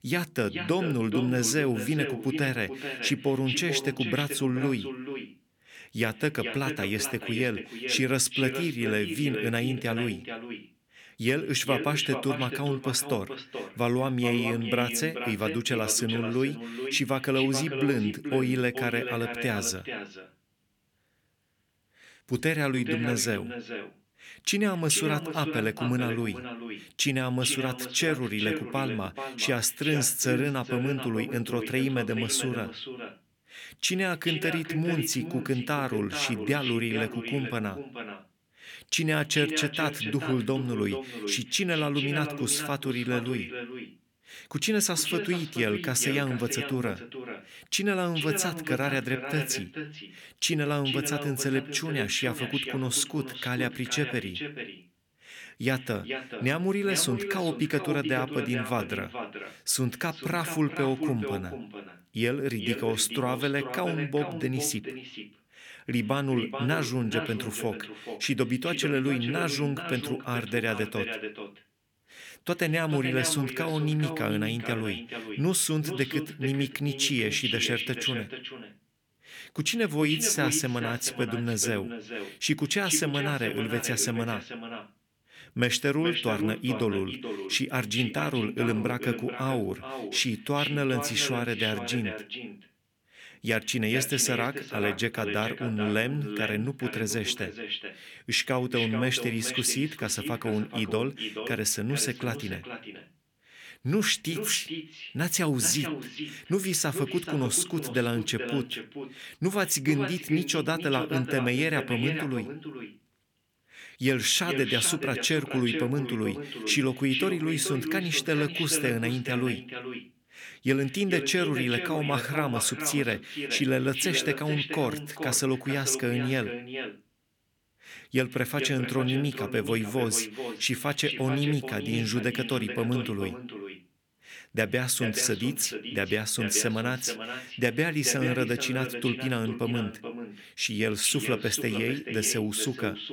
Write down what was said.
iată Domnul Dumnezeu vine cu putere și poruncește cu brațul lui. Iată că plata este cu el, și răsplătirile vin înaintea lui. El își va paște turma ca un păstor, va lua miei în brațe, îi va duce la sânul lui și va călăuzi blând oile care alăptează. Puterea lui Dumnezeu Cine a măsurat apele cu mâna lui? Cine a măsurat cerurile cu palma și a strâns țărâna pământului într-o treime de măsură? Cine a cântărit munții cu cântarul și dealurile cu cumpăna? Cine a cercetat Duhul Domnului și cine l-a luminat cu sfaturile lui? Cu cine s-a sfătuit el ca să ia învățătură? Cine l-a învățat cărarea dreptății? Cine l-a învățat înțelepciunea și a făcut cunoscut calea priceperii? Iată, neamurile sunt ca o picătură de apă din vadră, sunt ca praful pe o cumpănă. El ridică ostroavele ca un bob de nisip. Libanul n-ajunge pentru foc și dobitoacele lui n-ajung pentru arderea de tot. Toate neamurile sunt ca o nimica înaintea lui, nu sunt decât nimicnicie și deșertăciune. Cu cine voiți să asemănați pe Dumnezeu și cu ce asemănare îl veți asemăna? Meșterul toarnă idolul și argintarul îl îmbracă cu aur și toarnă lănțișoare de argint iar cine este sărac alege ca dar un lemn care nu putrezește. Își caută un meșter iscusit ca să facă un idol care să nu se clatine. Nu știți, n-ați auzit, nu vi s-a făcut cunoscut de la început, nu v-ați gândit niciodată la întemeierea pământului? El șade deasupra cercului pământului și locuitorii lui sunt ca niște lăcuste înaintea lui. El întinde cerurile ca o mahramă subțire și le lățește ca un cort ca să locuiască în el. El preface într-o nimica pe voivozi și face o nimica din judecătorii pământului. De-abia sunt sădiți, de-abia sunt semănați, de-abia li s-a înrădăcinat tulpina în pământ și el suflă peste ei de se usucă